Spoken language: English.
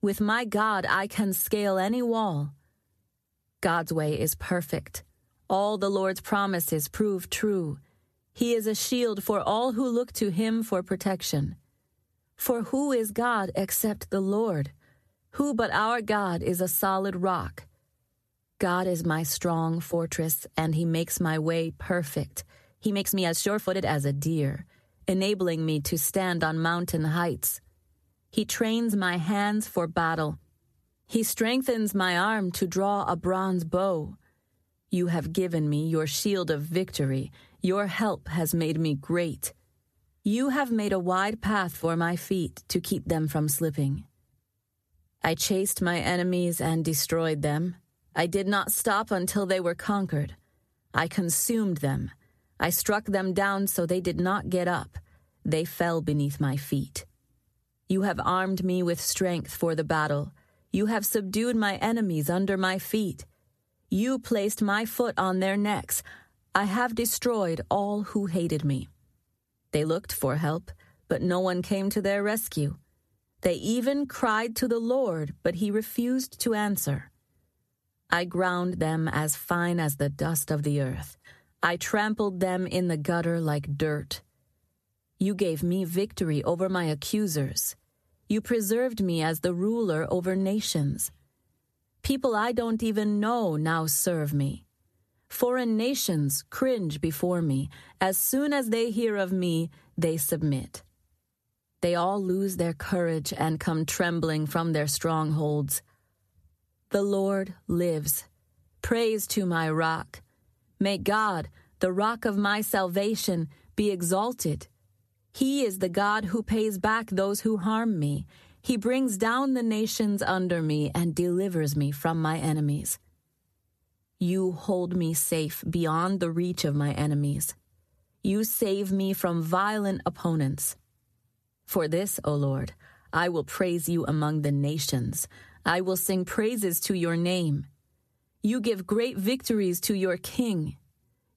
With my God, I can scale any wall. God's way is perfect. All the Lord's promises prove true. He is a shield for all who look to Him for protection. For who is God except the Lord? Who but our God is a solid rock? God is my strong fortress, and He makes my way perfect. He makes me as sure footed as a deer. Enabling me to stand on mountain heights. He trains my hands for battle. He strengthens my arm to draw a bronze bow. You have given me your shield of victory. Your help has made me great. You have made a wide path for my feet to keep them from slipping. I chased my enemies and destroyed them. I did not stop until they were conquered. I consumed them. I struck them down so they did not get up. They fell beneath my feet. You have armed me with strength for the battle. You have subdued my enemies under my feet. You placed my foot on their necks. I have destroyed all who hated me. They looked for help, but no one came to their rescue. They even cried to the Lord, but he refused to answer. I ground them as fine as the dust of the earth. I trampled them in the gutter like dirt. You gave me victory over my accusers. You preserved me as the ruler over nations. People I don't even know now serve me. Foreign nations cringe before me; as soon as they hear of me, they submit. They all lose their courage and come trembling from their strongholds. The Lord lives. Praise to my rock. May God, the rock of my salvation, be exalted. He is the God who pays back those who harm me. He brings down the nations under me and delivers me from my enemies. You hold me safe beyond the reach of my enemies. You save me from violent opponents. For this, O Lord, I will praise you among the nations. I will sing praises to your name. You give great victories to your king.